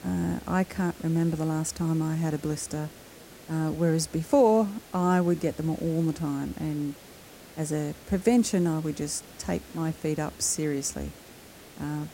uh, I can't remember the last time I had a blister. Uh, whereas before, I would get them all the time. And as a prevention, I would just tape my feet up seriously. Uh,